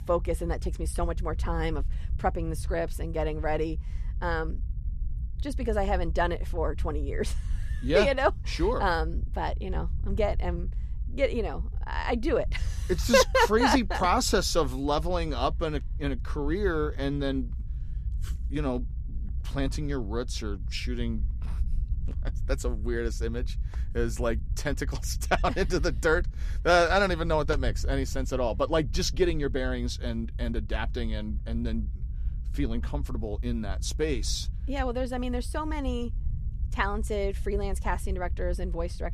focused, and that takes me so much more time of prepping the scripts and getting ready. Um. Just because I haven't done it for twenty years, yeah, you know, sure. Um, but you know, I'm get, i get, you know, I, I do it. it's this crazy process of leveling up in a in a career, and then you know, planting your roots or shooting. That's a weirdest image, is like tentacles down into the dirt. Uh, I don't even know what that makes any sense at all. But like just getting your bearings and and adapting and and then. Feeling comfortable in that space. Yeah, well, there's, I mean, there's so many talented freelance casting directors and voice